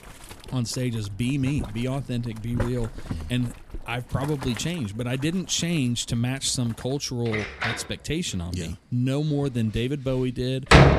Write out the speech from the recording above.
on stage is be me, be authentic, be real. Mm-hmm. And I've probably changed, but I didn't change to match some cultural expectation on yeah. me. No more than David Bowie did